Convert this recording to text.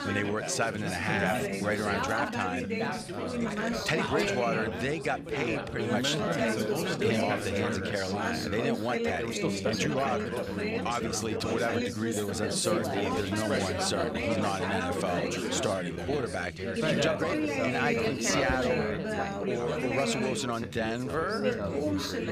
when they were at seven and a half, right around draft time. Teddy Bridgewater, they got paid pretty much to take him off the hands of Carolina. They didn't want Teddy. And Drew Lock, obviously, to whatever degree there was uncertainty, there's no more uncertainty. He's not an NFL starting quarterback. Huge upgrade. And I think Seattle or, or Russell Wilson on Denver,